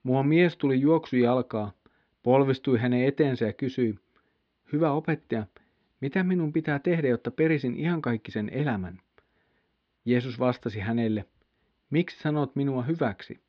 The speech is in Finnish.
mua mies tuli jalkaa, polvistui hänen eteensä ja kysyi, Hyvä opettaja, mitä minun pitää tehdä, jotta perisin ihan kaikki sen elämän? Jeesus vastasi hänelle, Miksi sanot minua hyväksi?